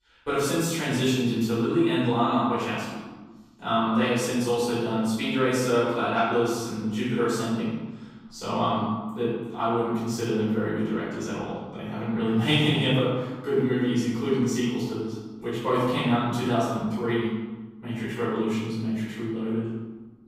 but have since transitioned into Lily and Lana Wachowski. Um, they have since also done Speed Racer, Cloud Atlas, and Jupiter Ascending, so um, that I wouldn't consider them very good directors at all. They haven't really made any other good movies, including the sequels to this, which both came out in two thousand and three: Matrix Revolutions and Matrix Reloaded.